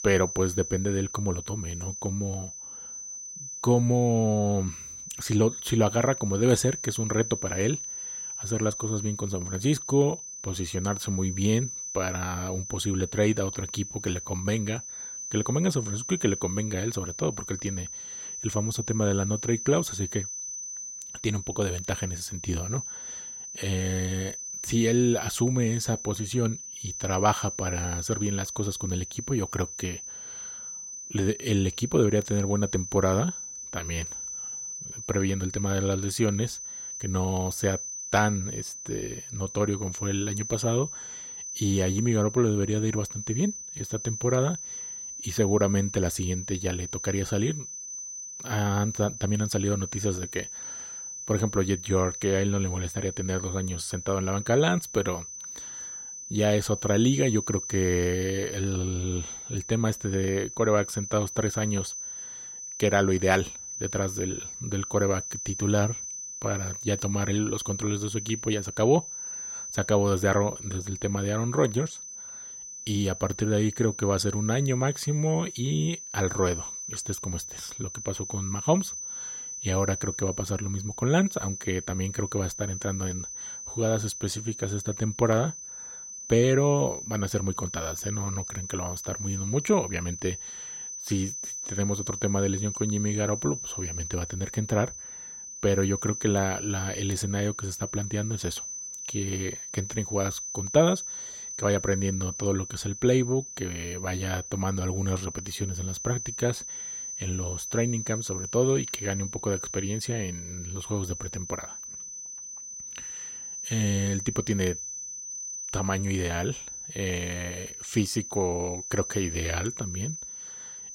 Pero pues depende de él cómo lo tome, ¿no? Cómo... Cómo... Si lo, si lo agarra como debe ser... Que es un reto para él... Hacer las cosas bien con San Francisco... Posicionarse muy bien para un posible trade a otro equipo que le convenga, que le convenga a San Francisco y que le convenga a él, sobre todo, porque él tiene el famoso tema de la no trade clause, así que tiene un poco de ventaja en ese sentido, ¿no? Eh, si él asume esa posición y trabaja para hacer bien las cosas con el equipo, yo creo que el equipo debería tener buena temporada también, previendo el tema de las lesiones, que no sea tan este notorio como fue el año pasado, y allí Miguel le debería de ir bastante bien esta temporada, y seguramente la siguiente ya le tocaría salir. También han salido noticias de que, por ejemplo, Jet York que a él no le molestaría tener dos años sentado en la banca de Lance, pero ya es otra liga, yo creo que el, el tema este de coreback sentados tres años, que era lo ideal detrás del, del coreback titular. Para ya tomar los controles de su equipo, ya se acabó. Se acabó desde, desde el tema de Aaron Rodgers. Y a partir de ahí creo que va a ser un año máximo y al ruedo. Este es como este es lo que pasó con Mahomes. Y ahora creo que va a pasar lo mismo con Lance. Aunque también creo que va a estar entrando en jugadas específicas esta temporada. Pero van a ser muy contadas. ¿eh? No, no creen que lo vamos a estar moviendo mucho. Obviamente, si tenemos otro tema de lesión con Jimmy Garoppolo. pues obviamente va a tener que entrar. Pero yo creo que la, la, el escenario que se está planteando es eso. Que, que entre en jugadas contadas, que vaya aprendiendo todo lo que es el playbook, que vaya tomando algunas repeticiones en las prácticas, en los training camps sobre todo, y que gane un poco de experiencia en los juegos de pretemporada. El tipo tiene tamaño ideal, eh, físico creo que ideal también.